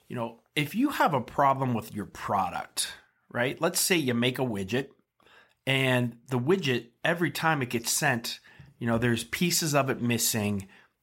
you know if you have a problem with your product right let's say you make a widget and the widget every time it gets sent you know there's pieces of it missing